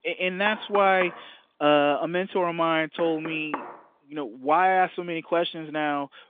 and that's why uh, a mentor of mine told me you know why I ask so many questions now